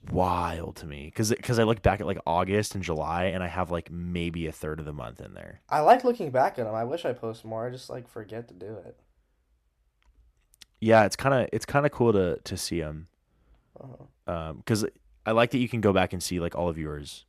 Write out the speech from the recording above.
wild to me because cause I look back at like August and July, and I have like maybe a third of the month in there. I like looking back at them. I wish I post more. I just like forget to do it. Yeah, it's kind of it's kind of cool to to see them. Because uh-huh. um, I like that you can go back and see like all of yours.